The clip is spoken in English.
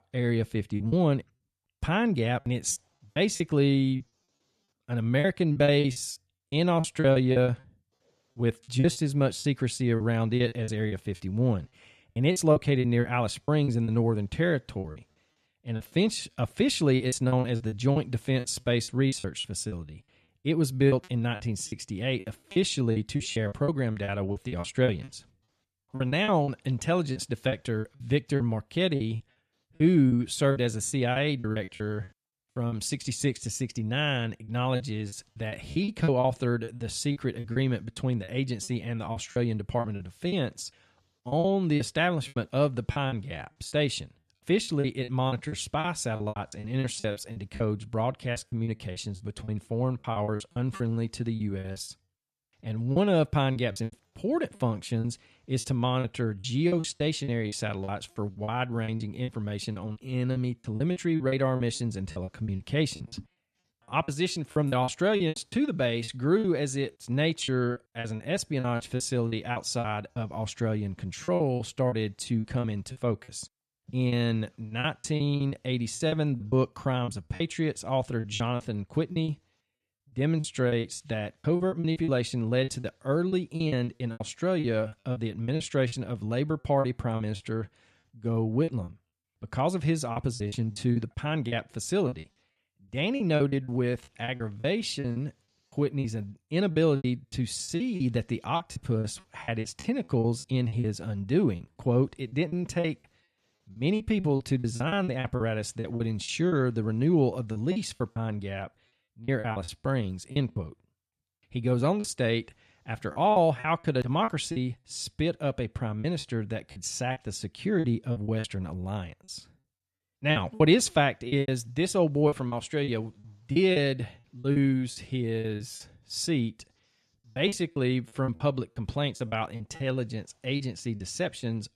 Area 51. Pine Gap, and it's Basically, an American base in Australia with just as much secrecy around it as Area 51. And it's located near Alice Springs in the Northern Territory. And offic- officially, it's known as the Joint Defense Space Research Facility. It was built in 1968 officially to share program data with the Australians. Renowned intelligence defector Victor Marchetti, who served as a CIA director. From 66 to 69 acknowledges that he co-authored the secret agreement between the agency and the Australian Department of Defense on the establishment of the Pine Gap station. Officially, it monitors spy satellites and intercepts and decodes broadcast communications between foreign powers unfriendly to the US, and one of Pine Gap's important functions is to monitor geostationary satellites for wide-ranging information on enemy telemetry radar missions and telecommunications opposition from the australians to the base grew as its nature as an espionage facility outside of australian control started to come into focus in nineteen eighty seven the book crimes of patriots author jonathan quitney. Demonstrates that covert manipulation led to the early end in Australia of the administration of Labour Party Prime Minister Go Whitlam because of his opposition to the Pine Gap facility. Danny noted with aggravation, Quitney's inability to see that the octopus had its tentacles in his undoing. Quote It didn't take many people to design the apparatus that would ensure the renewal of the lease for Pine Gap. Near Alice Springs, end quote. He goes on to state after all, how could a democracy spit up a prime minister that could sack the security of Western alliance? Now, what is fact is this old boy from Australia did lose his seat basically from public complaints about intelligence agency deceptions